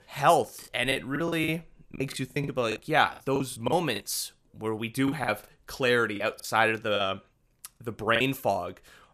health and it really makes you think about like yeah those moments where we do have clarity outside of the the brain fog